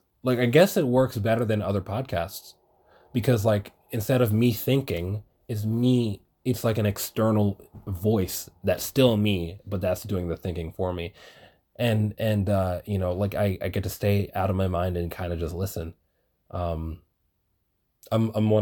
like, I guess it works better than other podcasts, because, like, instead of me thinking, it's me, it's, like, an external voice that's still me, but that's doing the thinking for me, and, and, uh, you know, like, I, I get to stay out of my mind and kind of just listen, um, I'm, I'm